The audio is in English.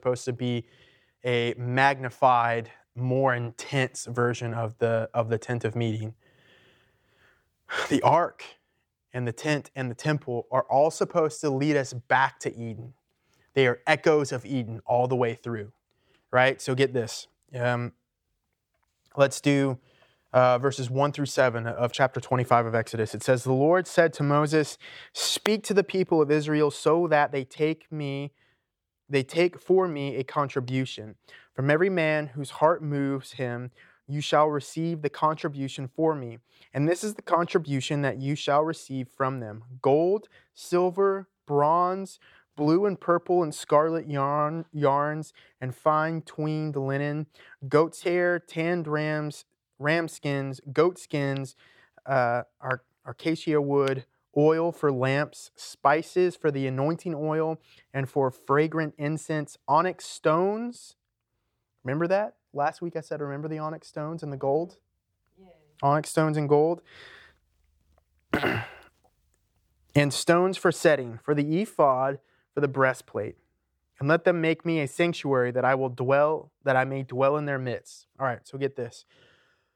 to be. A magnified, more intense version of the, of the tent of meeting. The ark and the tent and the temple are all supposed to lead us back to Eden. They are echoes of Eden all the way through, right? So get this. Um, let's do uh, verses one through seven of chapter 25 of Exodus. It says, The Lord said to Moses, Speak to the people of Israel so that they take me. They take for me a contribution. From every man whose heart moves him, you shall receive the contribution for me. And this is the contribution that you shall receive from them. Gold, silver, bronze, blue and purple and scarlet yarn yarns, and fine tweened linen, goat's hair, tanned rams, ram skins, goat skins, uh, acacia wood oil for lamps spices for the anointing oil and for fragrant incense onyx stones remember that last week i said remember the onyx stones and the gold yeah. onyx stones and gold and stones for setting for the ephod for the breastplate and let them make me a sanctuary that i will dwell that i may dwell in their midst all right so get this